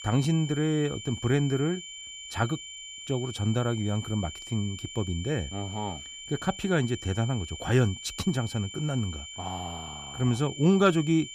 당신들의 어떤 브랜드를 자극적으로 전달하기 위한 그런 마케팅 기법인데, 그 그러니까 카피가 이제 대단한 거죠. 과연 치킨 장사는 끝났는가? 아. 그러면서 온 가족이